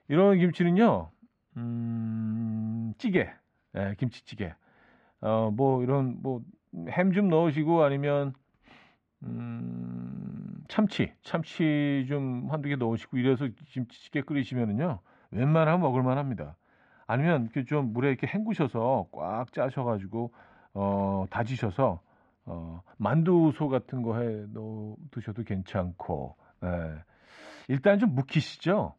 이런 김치는요 음~ 찌개 네, 김치찌개 어~ 뭐~ 이런 뭐~ 햄좀 넣으시고 아니면 음 참치 참치 좀 한두 개 넣으시고 이래서 김치찌개 끓이시면은요. 웬만하면 먹을 만합니다. 아니면 그좀 물에 이렇게 헹구셔서 꽉 짜셔 가지고 어 다지셔서 어 만두소 같은 거에 넣어 드셔도 괜찮고. 예. 네. 일단 좀 묵히시죠.